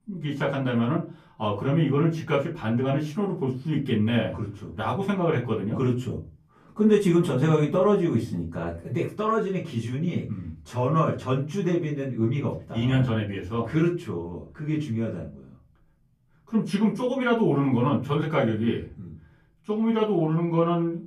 시작한다면은 어 아, 그러면 이거는 집값이 반등하는 신호를볼수 있겠네. 라고 그렇죠. 생각을 했거든요. 그렇죠. 근데 지금 전세 가격이 떨어지고 있으니까, 근데 떨어지는 기준이 음. 전월, 전주 대비는 의미가 없다. 2년 전에 비해서? 그렇죠. 그게 중요하다는 거예요. 그럼 지금 조금이라도 오르는 거는 전세 가격이 음. 조금이라도 오르는 거는